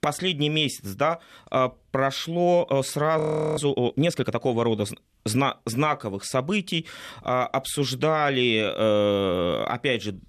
последний месяц да, прошло сразу несколько такого рода знаковых событий обсуждали опять